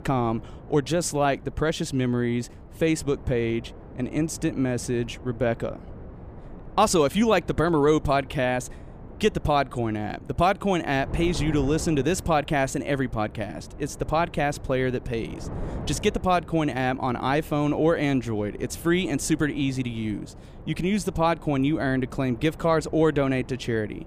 or just like the Precious Memories Facebook page and instant message Rebecca. Also, if you like the Burma Road Podcast, Get the Podcoin app. The Podcoin app pays you to listen to this podcast and every podcast. It's the podcast player that pays. Just get the Podcoin app on iPhone or Android. It's free and super easy to use. You can use the Podcoin you earn to claim gift cards or donate to charity.